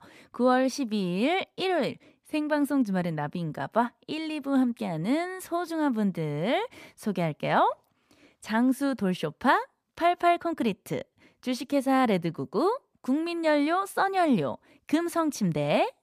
9월 12일 일요일 생방송 주말엔 나비인가 봐. 1, 2부 함께하는 소중한 분들 소개할게요. 장수 돌쇼파 88콘크리트 주식회사 레드구구 국민연료 썬연료 금성침대